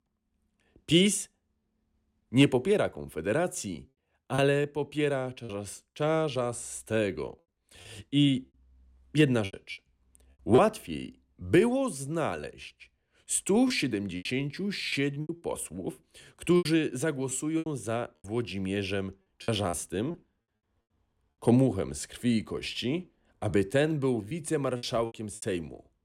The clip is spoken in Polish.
PiS nie popiera Konfederacji, ale popiera Czarzastego. I jedna rzecz. Łatwiej było znaleźć 177 posłów, którzy zagłosują za Włodzimierzem Czarzastym, komuchem z krwi i kości, aby ten był wicemarszałkiem Sejmu.